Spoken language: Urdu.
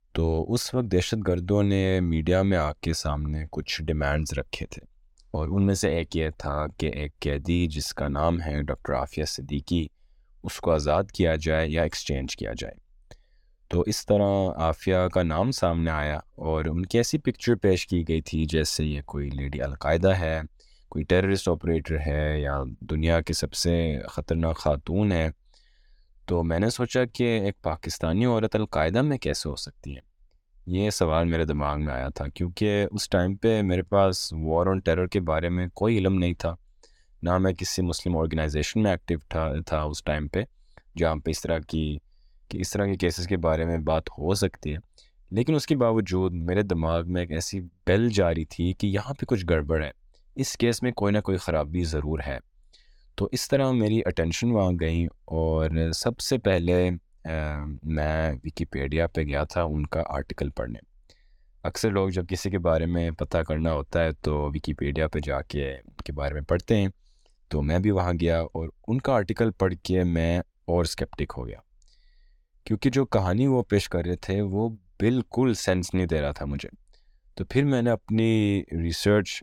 تو اس وقت دہشت گردوں نے میڈیا میں آ کے سامنے کچھ ڈیمانڈز رکھے تھے اور ان میں سے ایک یہ تھا کہ ایک قیدی جس کا نام ہے ڈاکٹر آفیہ صدیقی اس کو آزاد کیا جائے یا ایکسچینج کیا جائے تو اس طرح آفیہ کا نام سامنے آیا اور ان کی ایسی پکچر پیش کی گئی تھی جیسے یہ کوئی لیڈی القاعدہ ہے کوئی ٹیررسٹ آپریٹر ہے یا دنیا کے سب سے خطرناک خاتون ہے تو میں نے سوچا کہ ایک پاکستانی عورت القاعدہ میں کیسے ہو سکتی ہیں یہ سوال میرے دماغ میں آیا تھا کیونکہ اس ٹائم پہ میرے پاس وار آن ٹیرر کے بارے میں کوئی علم نہیں تھا نہ میں کسی مسلم آرگنائزیشن میں ایکٹیو تھا, تھا اس ٹائم پہ جہاں پہ اس طرح کی کہ اس طرح کے کی کیسز کے بارے میں بات ہو سکتی ہے لیکن اس کے باوجود میرے دماغ میں ایک ایسی بیل جاری تھی کہ یہاں پہ کچھ گڑبڑ ہے اس کیس میں کوئی نہ کوئی خرابی ضرور ہے تو اس طرح میری اٹینشن وہاں گئی اور سب سے پہلے میں وکی پیڈیا پہ گیا تھا ان کا آرٹیکل پڑھنے اکثر لوگ جب کسی کے بارے میں پتہ کرنا ہوتا ہے تو وکی پیڈیا پہ جا کے ان کے بارے میں پڑھتے ہیں تو میں بھی وہاں گیا اور ان کا آرٹیکل پڑھ کے میں اور سکیپٹک ہو گیا کیونکہ جو کہانی وہ پیش کر رہے تھے وہ بالکل سینس نہیں دے رہا تھا مجھے تو پھر میں نے اپنی ریسرچ